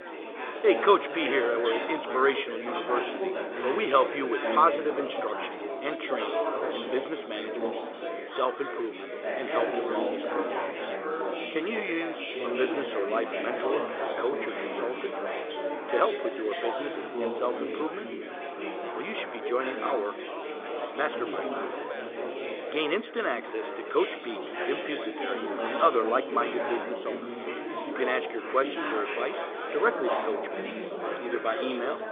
hey coach p here we're at inspirational university where we help you with positive instruction and training in business management self-improvement and health and wellness programs. can you use a business or life mentor coach or consultant to help with your business and self improvement well you should be joining our mastermind group gain instant access to coach p jim pusateri and other like minded business owners. You can ask your questions or advice directly to Coach P, either by email